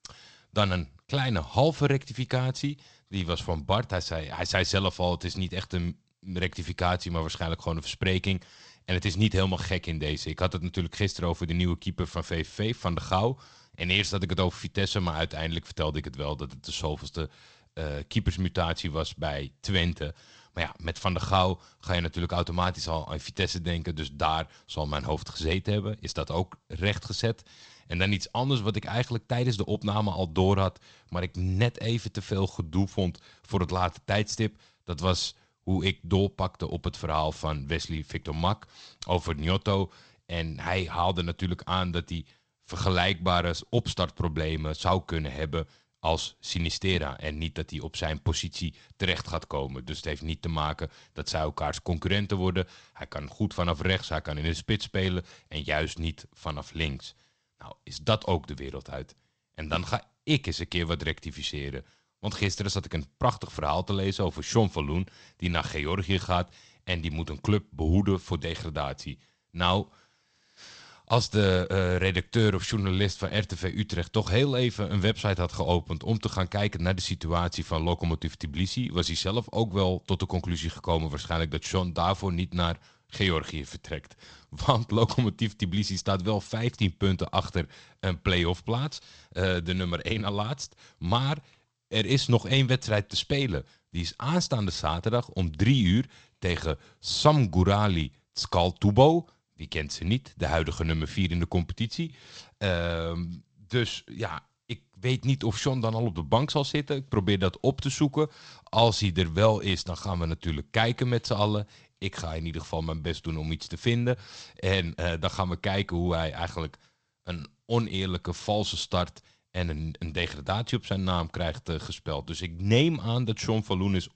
Dan een kleine halve rectificatie. Die was van Bart. Hij zei, hij zei zelf al: het is niet echt een rectificatie, maar waarschijnlijk gewoon een verspreking. En het is niet helemaal gek in deze. Ik had het natuurlijk gisteren over de nieuwe keeper van VVV, Van de Gau. En eerst had ik het over Vitesse, maar uiteindelijk vertelde ik het wel dat het de zoveelste uh, keepersmutatie was bij Twente. Maar ja, met Van de Gauw ga je natuurlijk automatisch al aan Vitesse denken. Dus daar zal mijn hoofd gezeten hebben. Is dat ook rechtgezet? En dan iets anders wat ik eigenlijk tijdens de opname al door had. Maar ik net even te veel gedoe vond voor het late tijdstip. Dat was hoe ik doorpakte op het verhaal van Wesley Victor Mack over Nyoto. En hij haalde natuurlijk aan dat hij vergelijkbare opstartproblemen zou kunnen hebben als Sinistera en niet dat hij op zijn positie terecht gaat komen. Dus het heeft niet te maken dat zij elkaars concurrenten worden. Hij kan goed vanaf rechts, hij kan in de spits spelen... en juist niet vanaf links. Nou, is dat ook de wereld uit. En dan ga ik eens een keer wat rectificeren. Want gisteren zat ik een prachtig verhaal te lezen over Sean Falloon, die naar Georgië gaat en die moet een club behoeden voor degradatie. Nou... Als de uh, redacteur of journalist van RTV Utrecht toch heel even een website had geopend... om te gaan kijken naar de situatie van Lokomotief Tbilisi... was hij zelf ook wel tot de conclusie gekomen waarschijnlijk dat Sean daarvoor niet naar Georgië vertrekt. Want Lokomotief Tbilisi staat wel 15 punten achter een play-off plaats. Uh, de nummer 1 al laatst. Maar er is nog één wedstrijd te spelen. Die is aanstaande zaterdag om drie uur tegen Samgurali Tskaltubo... Wie kent ze niet? De huidige nummer vier in de competitie. Uh, dus ja, ik weet niet of John dan al op de bank zal zitten. Ik probeer dat op te zoeken. Als hij er wel is, dan gaan we natuurlijk kijken met z'n allen. Ik ga in ieder geval mijn best doen om iets te vinden. En uh, dan gaan we kijken hoe hij eigenlijk een oneerlijke valse start. en een, een degradatie op zijn naam krijgt uh, gespeld. Dus ik neem aan dat Sean Valloon is